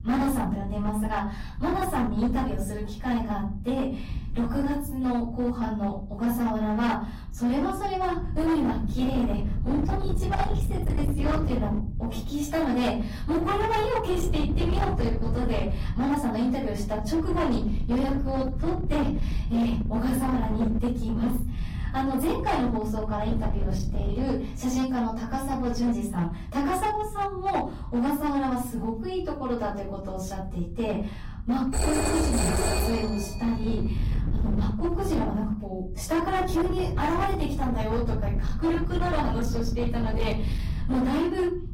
マナさんと呼んでいますがマナさんにインタビューをする機会があって6月の後半の小笠原は「それはそれは海はきれいで本当に一番いい季節ですよ」というのをお聞きしたので「もうこれは意を決して行ってみよう」ということでさんさんのインタビューをした直後に予約を取って、えー、小笠原に行ってきます。あの、前回の放送からインタビューをしている写真、家の高砂淳二さん、高砂さんも小笠原はすごくいいところだということをおっしゃっていて、マッコウクジラの撮影をしたり、あのマッコウクジラはなんかこう。下から急に現れてきたんだよ。とか迫力のある話をしていたので、もうだいぶ。